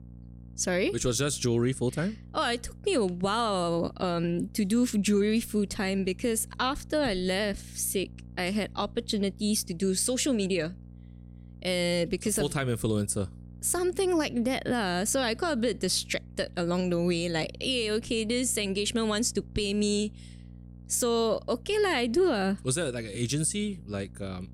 Sorry, which was just jewelry full time. Oh, it took me a while um to do jewelry full time because after I left sick, I had opportunities to do social media, and uh, because full time of- influencer something like that lah. so i got a bit distracted along the way like hey okay this engagement wants to pay me so okay like i do lah. was that like an agency like